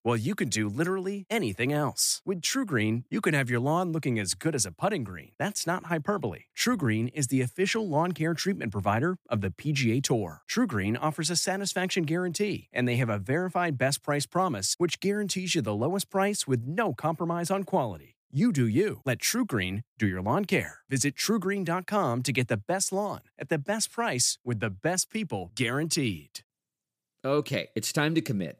while well, you can do literally anything else. With True Green, you can have your lawn looking as good as a putting green. That's not hyperbole. True Green is the official lawn care treatment provider of the PGA Tour. True green offers a satisfaction guarantee, and they have a verified best price promise, which guarantees you the lowest price with no compromise on quality. You do you. Let TrueGreen do your lawn care. Visit truegreen.com to get the best lawn at the best price with the best people guaranteed. Okay, it's time to commit.